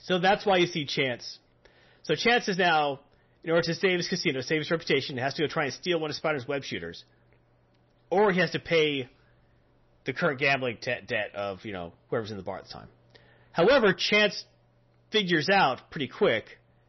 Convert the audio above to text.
So, that's why you see Chance. So, Chance is now, in order to save his casino, save his reputation, he has to go try and steal one of Spider's web shooters. Or he has to pay the current gambling de- debt of you know whoever's in the bar at the time. However, Chance figures out pretty quick